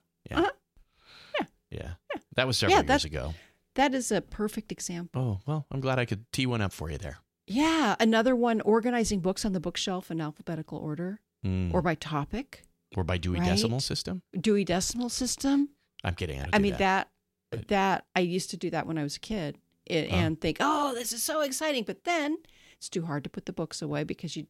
Yeah. Uh-huh. Yeah. yeah, yeah. That was several yeah, years ago. That is a perfect example. Oh well, I'm glad I could tee one up for you there. Yeah. Another one: organizing books on the bookshelf in alphabetical order mm. or by topic. Or by Dewey Decimal System? Dewey Decimal System? I'm kidding. I I mean, that, that, that, I used to do that when I was a kid and think, oh, this is so exciting. But then it's too hard to put the books away because you